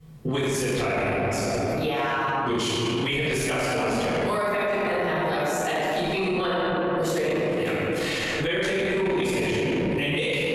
with zip tied hands. Yeah. Which mm- we had discussed last mm-hmm. chapter. More effective than handcuffs at keeping one restrained. Yeah. They're taken to a police station, and Nick